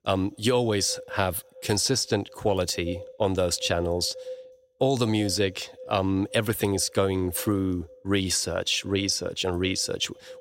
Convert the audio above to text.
Um, you always have consistent quality on those channels. All the music, um, everything is going through research, research, and research.